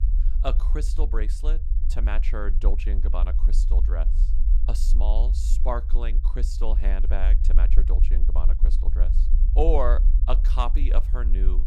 A crystal bracelet to match her Dolce and Gabbana crystal dress. A small, sparkling crystal handbag to match her Dolce and Gabbana crystal dress. Or a copy of her new